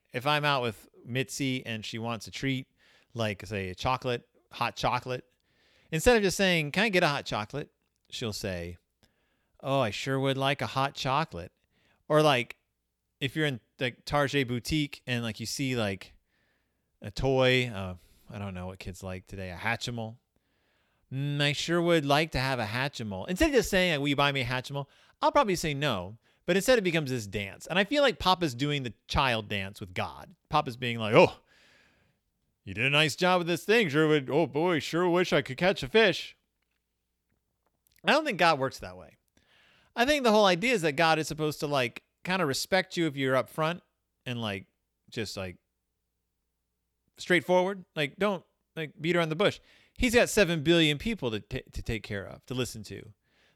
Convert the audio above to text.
if I'm out with Mitzi and she wants a treat, like say a chocolate, hot chocolate, instead of just saying, Can I get a hot chocolate? she'll say, Oh, I sure would like a hot chocolate. Or like if you're in the, like Target Boutique and like you see like a toy, uh, I don't know what kids like today, a hatchimal. Mm, I sure would like to have a hatchimal. Instead of just saying, like, Will you buy me a hatchimal? I'll probably say no. But instead it becomes this dance. And I feel like Papa's doing the child dance with God. Papa's being like, Oh, you did a nice job with this thing. Sure, would oh boy, sure wish I could catch a fish. I don't think God works that way i think the whole idea is that god is supposed to like kind of respect you if you're up front and like just like straightforward like don't like beat around the bush he's got 7 billion people to t- to take care of to listen to